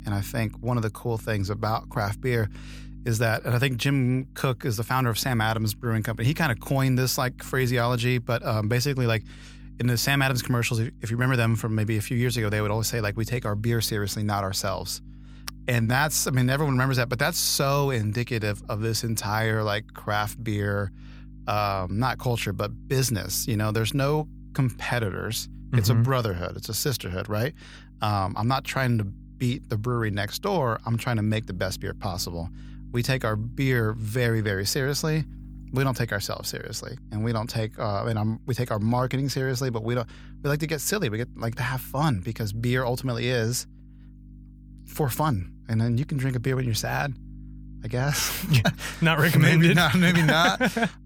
and I think one of the cool things about craft beer is that. And I think Jim Cook is the founder of Sam Adams Brewing Company. He kind of coined this like phraseology, but um, basically, like in the Sam Adams commercials, if, if you remember them from maybe a few years ago, they would always say like, "We take our beer seriously, not ourselves." And that's—I mean, everyone remembers that—but that's so indicative of this entire like craft beer, um, not culture, but business. You know, there's no competitors. Mm-hmm. It's a brotherhood. It's a sisterhood, right? Um, I'm not trying to beat the brewery next door. I'm trying to make the best beer possible. We take our beer very, very seriously. We don't take ourselves seriously, and we don't take—I uh, mean—we take our marketing seriously, but we don't. We like to get silly. We get like to have fun because beer ultimately is for fun. And then you can drink a beer when you're sad, I guess. not recommended. maybe not. Maybe not.